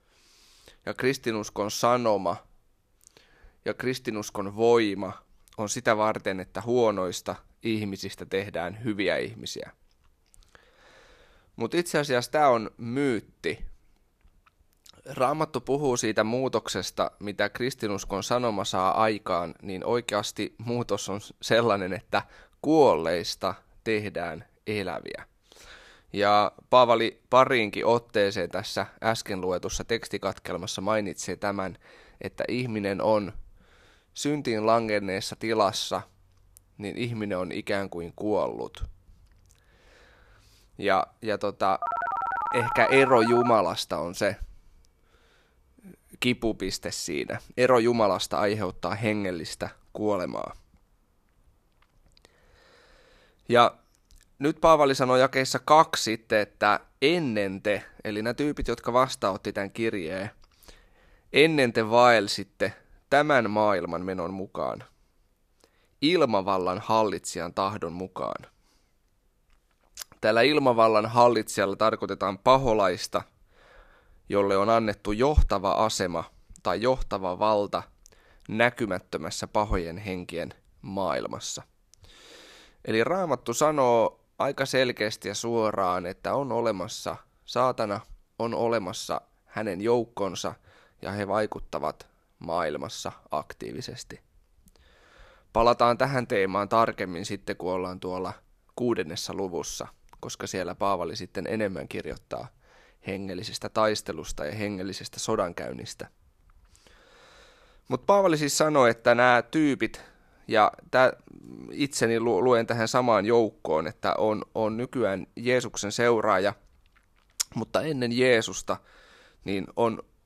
ja kristinuskon sanoma ja kristinuskon voima on sitä varten, että huonoista ihmisistä tehdään hyviä ihmisiä. Mutta itse asiassa tämä on myytti. Raamattu puhuu siitä muutoksesta, mitä kristinuskon sanoma saa aikaan, niin oikeasti muutos on sellainen, että kuolleista tehdään eläviä. Ja Paavali parinkin otteeseen tässä äsken luetussa tekstikatkelmassa mainitsee tämän, että ihminen on syntiin langenneessa tilassa, niin ihminen on ikään kuin kuollut. Ja, ja tota, ehkä ero Jumalasta on se kipupiste siinä. Ero Jumalasta aiheuttaa hengellistä kuolemaa. Ja nyt Paavali sanoi jakeissa kaksi sitten, että ennen te, eli nämä tyypit, jotka vastaanotti tämän kirjeen, ennen te vaelsitte tämän maailman menon mukaan, ilmavallan hallitsijan tahdon mukaan, Täällä ilmavallan hallitsijalla tarkoitetaan paholaista, jolle on annettu johtava asema tai johtava valta näkymättömässä pahojen henkien maailmassa. Eli raamattu sanoo aika selkeästi ja suoraan, että on olemassa saatana, on olemassa hänen joukkonsa ja he vaikuttavat maailmassa aktiivisesti. Palataan tähän teemaan tarkemmin sitten, kun ollaan tuolla kuudennessa luvussa. Koska siellä Paavali sitten enemmän kirjoittaa hengellisestä taistelusta ja hengelisestä sodankäynnistä. Mutta Paavali siis sanoi, että nämä tyypit ja tää itseni luen tähän samaan joukkoon, että on, on nykyään Jeesuksen seuraaja, mutta ennen Jeesusta, niin on,